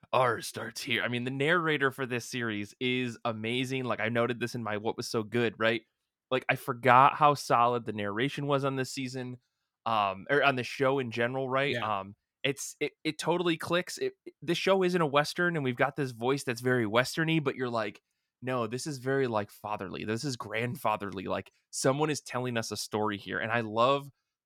ours starts here. I mean, the narrator for this series is amazing. Like I noted this in my what was so good, right? Like I forgot how solid the narration was on this season, um, or on the show in general, right? Yeah. Um it's it, it totally clicks it, it this show isn't a western and we've got this voice that's very westerny but you're like no this is very like fatherly this is grandfatherly like someone is telling us a story here and i love